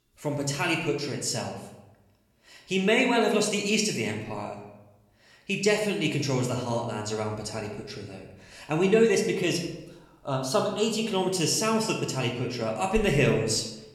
from Pataliputra itself. He may well have lost the east of the empire. He definitely controls the heartlands around Pataliputra, though. And we know this because uh, some 80 kilometres south of Pataliputra, up in the hills,